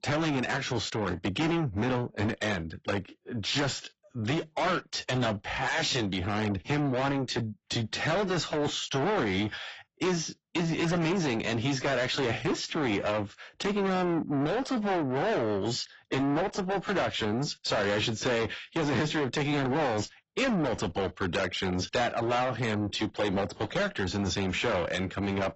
telling an actual story, beginning, middle, and end, like just the art and the passion behind him wanting to to tell this whole story is, is, is amazing and he's got actually a history of taking on multiple roles in multiple productions sorry i should say he has a history of taking on roles in multiple productions that allow him to play multiple characters in the same show and coming up